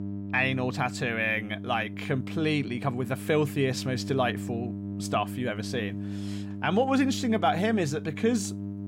anal tattooing, like completely covered with the filthiest, most delightful stuff you've ever seen. And what was interesting about him is that because